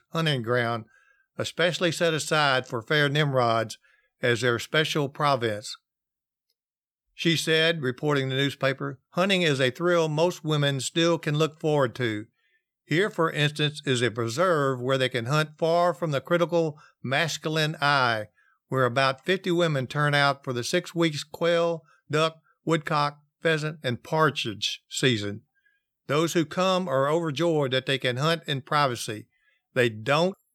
hunting ground Especially set aside for fair Nimrods as their special province. She said, reporting the newspaper, hunting is a thrill most women still can look forward to. Here, for instance, is a preserve where they can hunt far from the critical masculine eye, where about 50 women turn out for the six weeks quail, duck, woodcock, pheasant, and partridge season. Those who come are overjoyed that they can hunt in privacy. They don't